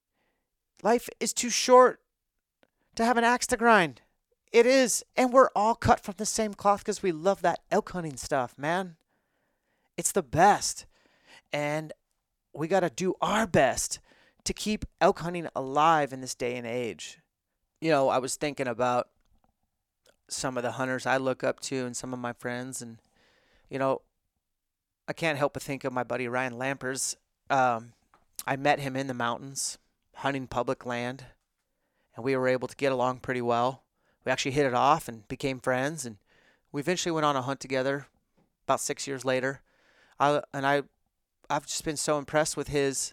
life is too short to have an axe to grind it is and we're all cut from the same cloth because we love that elk hunting stuff man it's the best and we gotta do our best to keep elk hunting alive in this day and age you know i was thinking about some of the hunters I look up to, and some of my friends. And, you know, I can't help but think of my buddy Ryan Lampers. Um, I met him in the mountains hunting public land, and we were able to get along pretty well. We actually hit it off and became friends, and we eventually went on a hunt together about six years later. I, and I, I've just been so impressed with his